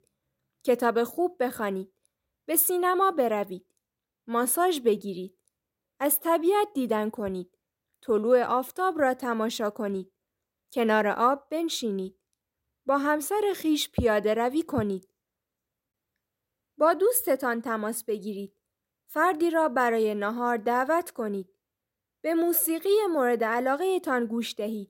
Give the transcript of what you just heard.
کتاب خوب بخوانید، به سینما بروید. ماساژ بگیرید. از طبیعت دیدن کنید. طلوع آفتاب را تماشا کنید. کنار آب بنشینید. با همسر خیش پیاده روی کنید. با دوستتان تماس بگیرید. فردی را برای ناهار دعوت کنید. به موسیقی مورد علاقه تان گوش